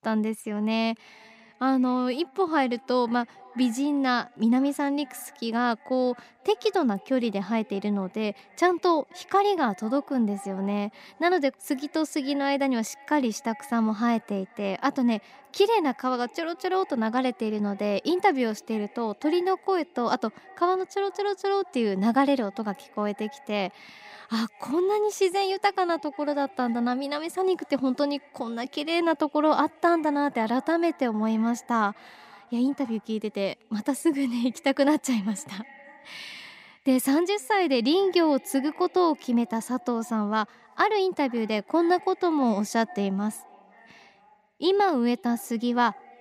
たんですよ、ね、あの一歩入ると、まあ、美人な南三陸すきがこう適度な距離で生えているのでちゃんと光が届くんですよねなので杉と杉の間にはしっかり下草も生えていてあとね綺麗な川がチョロチョロと流れているのでインタビューをしていると鳥の声とあと川のチョロチョロチョロっていう流れる音が聞こえてきて。あこんなに自然豊かなところだったんだな、南サニックって本当にこんな綺麗なところあったんだなって改めて思いました。いやインタビュー聞いてて、またすぐ、ね、行きたくなっちゃいました。で、30歳で林業を継ぐことを決めた佐藤さんは、あるインタビューでこんなこともおっしゃっています。今植えた杉は